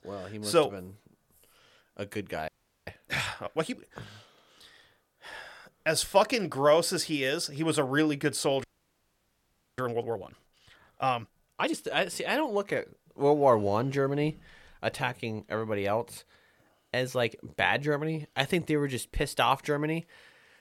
well he must so, have been a good guy well he as fucking gross as he is he was a really good soldier in world war one I. Um, I just i see i don't look at world war one germany attacking everybody else as like bad germany i think they were just pissed off germany